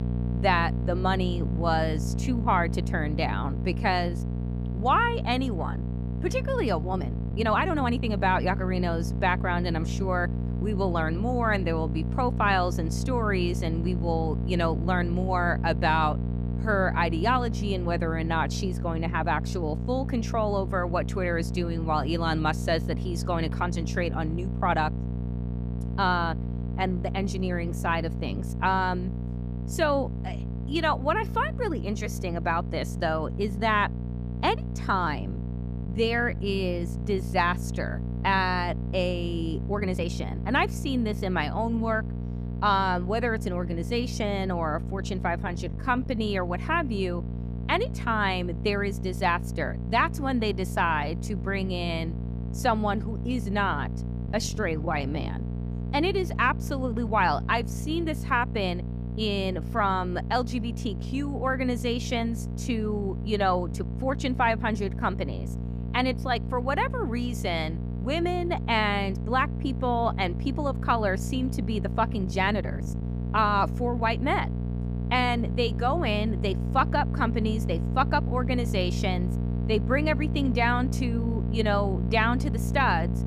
that the money was too hard to turn down because why anyone, particularly a woman, you know, I don't know anything about Yacarino's background, and I'm sure we will learn more. And there will be profiles and stories, and we will, you know, learn more about her ideology and whether or not she's going to have actual full control over what Twitter is doing. While Elon Musk says that he's going to concentrate on new product, uh, and the engineering side of things. Um, so you know, what I find really interesting about this, though, is that anytime time there is disaster at a organization and i've seen this in my own work uh, whether it's an organization or a fortune 500 company or what have you anytime there is disaster that's when they decide to bring in someone who is not a straight white man and it is absolutely wild i've seen this happen in from lgbtq organizations to you know to fortune 500 companies and it's like, for whatever reason, women and black people and people of color seem to be the fucking janitors uh, for white men. And they go in, they fuck up companies, they fuck up organizations, they bring everything down to, you know, down to the studs.